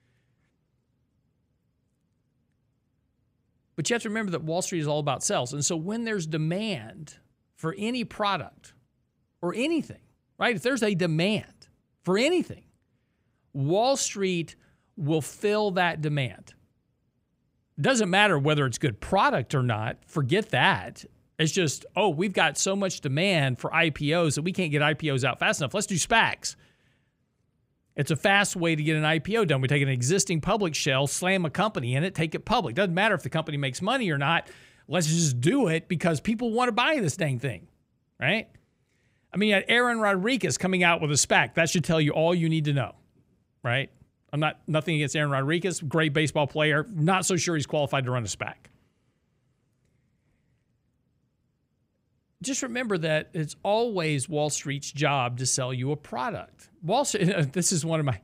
but you have to remember that wall street is all about sales and so when there's demand for any product or anything right if there's a demand for anything wall street will fill that demand it doesn't matter whether it's good product or not forget that it's just, oh, we've got so much demand for IPOs that we can't get IPOs out fast enough. Let's do SPACs. It's a fast way to get an IPO done. We take an existing public shell, slam a company in it, take it public. Doesn't matter if the company makes money or not. Let's just do it because people want to buy this dang thing, right? I mean, Aaron Rodriguez coming out with a SPAC. That should tell you all you need to know, right? I'm not nothing against Aaron Rodriguez, great baseball player. Not so sure he's qualified to run a SPAC. Just remember that it's always Wall Street's job to sell you a product. Wall Street. Uh, this is one of my,